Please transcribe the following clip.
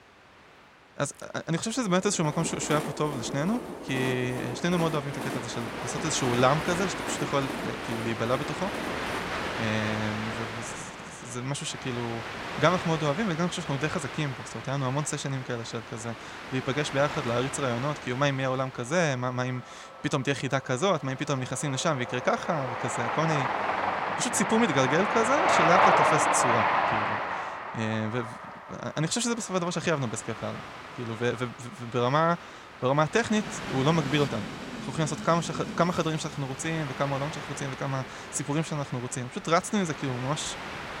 אז אני חושב שזה באמת איזשהו מקום שהוא היה פה טוב לשנינו, כי שנינו מאוד אוהבים את הקטע הזה של לעשות איזשהו עולם כזה, שאתה פשוט יכול כאילו להיבלע בתוכו. וזה ו- משהו שכאילו, גם אנחנו מאוד אוהבים וגם אני חושב שאנחנו די חזקים פה, זאת אומרת, היה לנו המון סשנים כאלה של כזה, להיפגש ביחד, להריץ רעיונות, כאילו מה אם יהיה עולם כזה, מה, מה אם פתאום תהיה חידה כזאת, מה אם פתאום נכנסים לשם ויקרה ככה, וכזה, כל מיני, פשוט סיפור מתגלגל כזה, שלאט לאט תופס צורה, כאילו. ואני ו- ו- חושב שזה בסופו של דבר שהכי אהבנו בסקפללה, כאילו, וברמה ו- ו- ו- הטכנית, הוא לא מגביל אותנו. אנחנו יכולים לעשות כמה חדרים שאנחנו רוצים, וכמה עולמות שאנחנו רוצים, וכמה סיפורים שאנחנו רוצים. פשוט רצנו עם זה כאילו, ממש